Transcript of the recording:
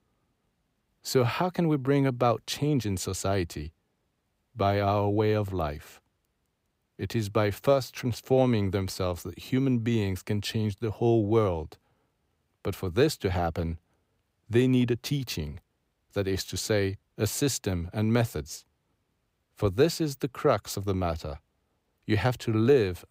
So how can we bring about change in society by our way of life? It is by first transforming themselves that human beings can change the whole world. But for this to happen, they need a teaching, that is to say, a system and methods. For this is the crux of the matter. You have to live